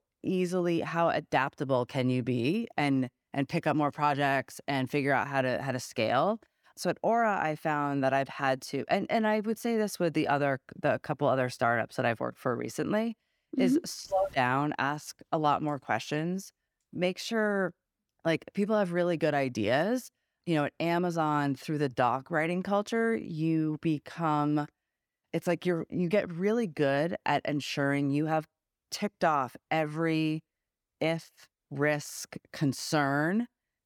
easily how adaptable can you be and and pick up more projects and figure out how to how to scale so at aura i found that i've had to and and i would say this with the other the couple other startups that i've worked for recently mm-hmm. is slow down ask a lot more questions make sure like people have really good ideas you know at amazon through the doc writing culture you become it's like you're you get really good at ensuring you have ticked off every if risk concern